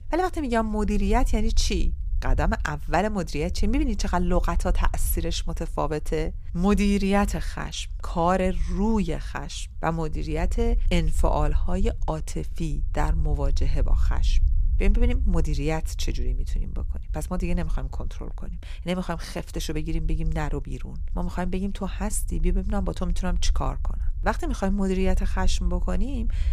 ولی وقتی میگم مدیریت یعنی چی قدم اول مدیریت چه میبینید چقدر لغت ها تاثیرش متفاوته مدیریت خشم کار روی خشم و مدیریت انفعال های عاطفی در مواجهه با خشم ببینیم ببینیم مدیریت چجوری میتونیم بکنیم پس ما دیگه نمیخوایم کنترل کنیم نمیخوایم خفتش رو بگیریم بگیم نرو بیرون ما میخوایم بگیم تو هستی بیا ببینم با تو میتونم چیکار کنم وقتی میخوایم مدیریت خشم بکنیم